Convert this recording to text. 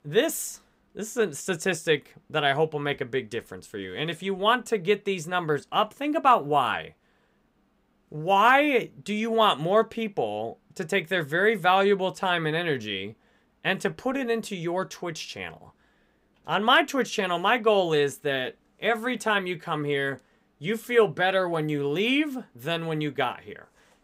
this this is a statistic that I hope will make a big difference for you. And if you want to get these numbers up, think about why. Why do you want more people to take their very valuable time and energy and to put it into your Twitch channel? On my Twitch channel, my goal is that every time you come here, you feel better when you leave than when you got here.